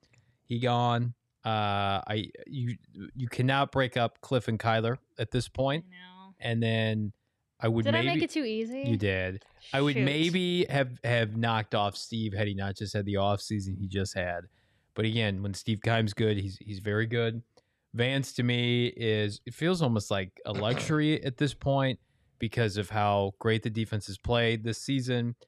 He gone. Uh, I you you cannot break up Cliff and Kyler at this point. No. And then I would. Did maybe, I make it too easy? You did. Shoot. I would maybe have have knocked off Steve had he not just had the off season he just had. But again, when Steve Kime's good, he's he's very good. Vance to me is it feels almost like a luxury at this point. Because of how great the defense has played this season,